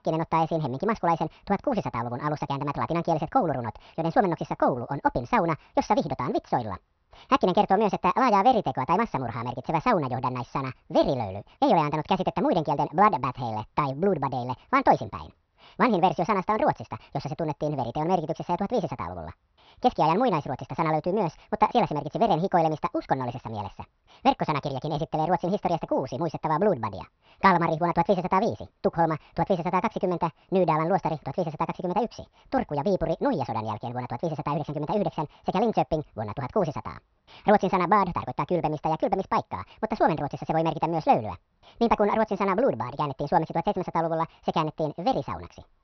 ottaa esiin Hemminki Maskulaisen 1600-luvun alussa kääntämät latinankieliset koulurunot, joiden suomennoksissa koulu on opin sauna, jossa vihdotaan vitsoilla. Häkkinen kertoo myös, että laajaa veritekoa tai massamurhaa merkitsevä saunajohdannaissana verilöyly ei ole antanut käsitettä muiden kielten bloodbathheille tai Bloodbadeille, vaan toisinpäin. Vanhin versio sanasta on Ruotsista, jossa se tunnettiin veriteon merkityksessä jo 1500-luvulla. Keskiajan muinaisruotsista sana löytyy myös, mutta siellä se merkitsi veren hikoilemista uskonnollisessa mielessä. Verkkosanakirjakin esittelee Ruotsin historiasta kuusi muistettavaa Bloodbadia. Kalmari vuonna 1505, Tukholma 1520, Nydalan luostari 1521, Turku ja Viipuri sodan jälkeen vuonna 1599 sekä Linköping vuonna 1600. Ruotsin sana bad tarkoittaa kylpemistä ja kylpemispaikkaa, mutta Suomen Ruotsissa se voi merkitä myös löylyä. Niinpä kun ruotsin sana bloodbad käännettiin suomeksi 1700-luvulla, se käännettiin verisaunaksi.